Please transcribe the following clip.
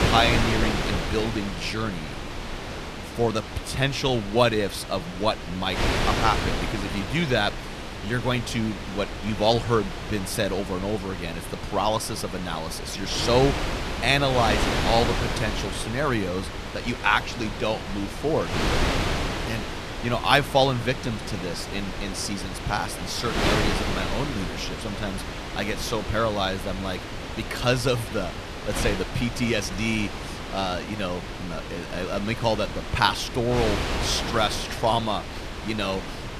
pioneering and building journey for the potential what ifs of what might ha- happen. Because if you do that, you're going to what you've all heard been said over and over again it's the paralysis of analysis. You're so analyzing all the potential scenarios that you actually don't move forward. And you know i've fallen victim to this in in seasons past in certain areas of my own leadership sometimes i get so paralyzed i'm like because of the let's say the ptsd uh you know in the I, I may call that the pastoral stress trauma you know